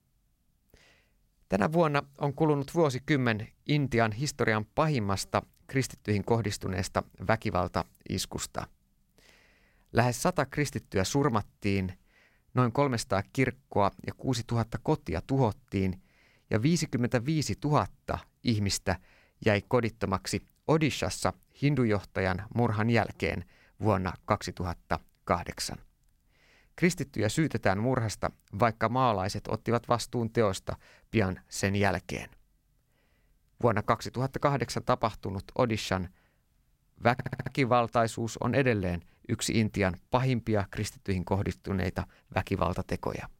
Tänä vuonna on kulunut vuosikymmen Intian historian pahimmasta kristittyihin kohdistuneesta väkivaltaiskusta. Lähes 100 kristittyä surmattiin, noin 300 kirkkoa ja 6000 kotia tuhottiin ja 55 000 ihmistä jäi kodittomaksi Odishassa hindujohtajan murhan jälkeen vuonna 2008. Kristittyjä syytetään murhasta, vaikka maalaiset ottivat vastuun teosta pian sen jälkeen. Vuonna 2008 tapahtunut Odishan väkivaltaisuus on edelleen Yksi Intian pahimpia kristittyihin kohdistuneita väkivaltatekoja.